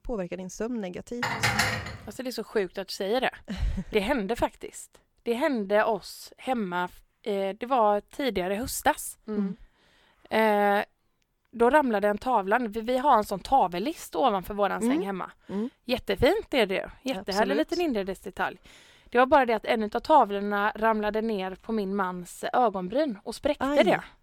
påverka din sömn negativt. Alltså det är så sjukt att du säger det. Det hände faktiskt. Det hände oss hemma. Eh, det var tidigare hustas. Mm. Mm. Eh, då ramlade en tavla... Vi, vi har en sån tavellist ovanför våran mm. säng hemma. Mm. Jättefint är det. Jättehärlig liten inredningsdetalj. Det var bara det att en av tavlarna ramlade ner på min mans ögonbryn och spräckte aj. det. Aj,